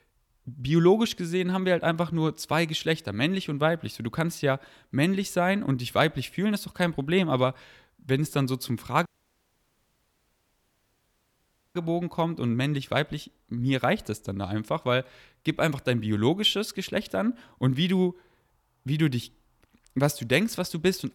biologisch gesehen haben wir halt einfach nur zwei Geschlechter männlich und weiblich so du kannst ja männlich sein und dich weiblich fühlen ist doch kein Problem aber wenn es dann so zum Fragebogen kommt und männlich weiblich mir reicht es dann da einfach weil gib einfach dein biologisches Geschlecht an und wie du wie du dich was du denkst was du bist und